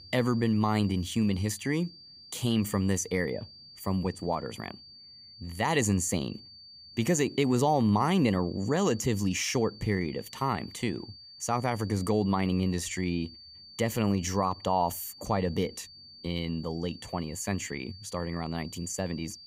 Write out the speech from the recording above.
ever been mined in human history came from this area, from which waters ran. That is insane because it, it was all mined in a relatively short period of time, too. South Africa's gold mining industry definitely dropped off quite a bit in the late 20th century, starting around the 1970s.